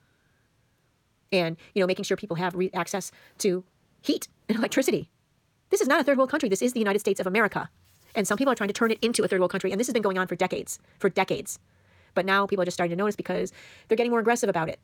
and you know making sure people have re- access to heat and electricity this is not a third world country this is the united states of america and some people are trying to turn it into a third world country and this has been going on for decades for decades but now people are just starting to notice because they're getting more aggressive about it,